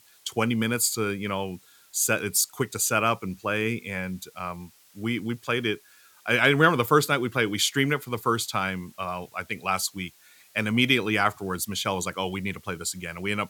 Twenty minutes to you know set it's quick to set up and play and um we we played it I, I remember the first night we played we streamed it for the first time uh I think last week and immediately afterwards Michelle was like, oh we need to play this again and we end up